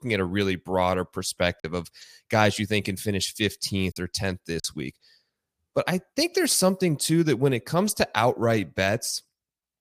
at a really broader perspective of guys you think can finish 15th or 10th this week. But I think there's something, too, that when it comes to outright bets,